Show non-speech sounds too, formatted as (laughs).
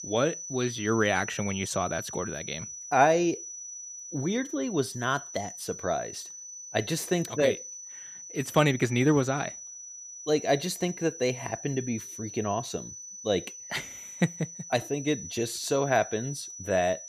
what was your reaction when you saw that score to that game? I weirdly was not that surprised. I just think okay. that it's funny because neither was I like i just think that they happen to be freaking awesome like (laughs) i think it just so happens that